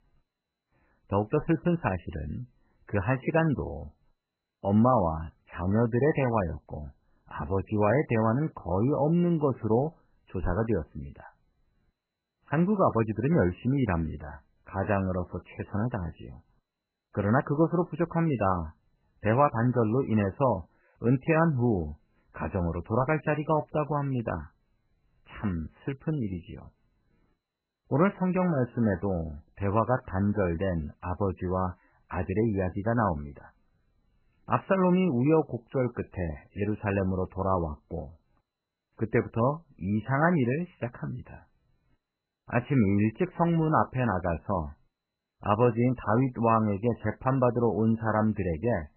더욱더 슬픈 사실은 그한 시간도 엄마와 자녀들의 대화였고 아버지와의 대화는 거의 없는 것으로 조사가 되었습니다. 한국 아버지들은 열심히 일합니다. 가장으로서 최선을 다하지요. 그러나 그것으로 부족합니다. 대화 단절로 인해서 은퇴한 후 가정으로 돌아갈 자리가 없다고 합니다. 참 슬픈 일이지요. 오늘 성경 말씀에도 대화가 단절된 아버지와 아들의 이야기가 나옵니다. 압살롬이 우여곡절 끝에 예루살렘으로 돌아왔고, 그때부터 이상한 일을 시작합니다. 아침에 일찍 성문 앞에 나가서 아버지인 다윗 왕에게 재판 받으러 온 사람들에게